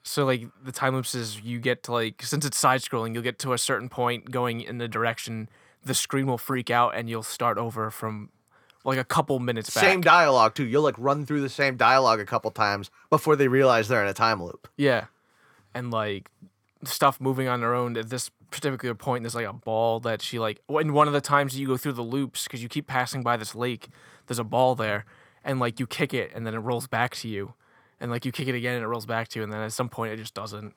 so like, the time loops is you get to like, since it's side scrolling, you'll get to a certain point going in the direction the screen will freak out and you'll start over from like a couple minutes back. Same dialogue, too. You'll like run through the same dialogue a couple times before they realize they're in a time loop. Yeah. And like, stuff moving on their own at this specifically a particular point there's like a ball that she like when one of the times you go through the loops cuz you keep passing by this lake there's a ball there and like you kick it and then it rolls back to you and like you kick it again and it rolls back to you and then at some point it just doesn't